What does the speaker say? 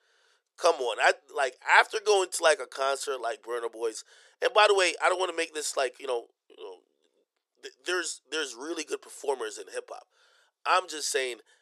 come on i like after going to like a concert like burner boys and by the way i don't want to make this like you know, you know th- there's there's really good performers in hip-hop i'm just saying